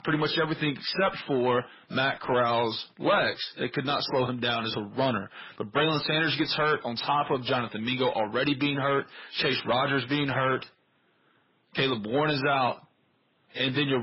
pretty much everything except for Matt Corral's legs. They could not slow him down as a runner. But Braylon Sanders gets hurt on top of Jonathan Migo already being hurt. Chase Rogers being hurt. Caleb Warren is out. And then your